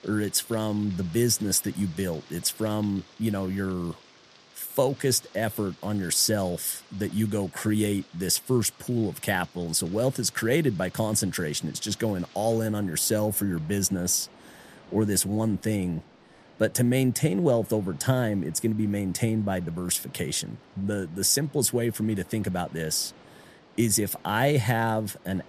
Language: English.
or it's from the business that you built. It's from you know your focused effort on yourself that you go create this first pool of capital. And so wealth is created by concentration. It's just going all in on yourself or your business or this one thing. But to maintain wealth over time, it's going to be maintained by diversification. The, the simplest way for me to think about this is if I have an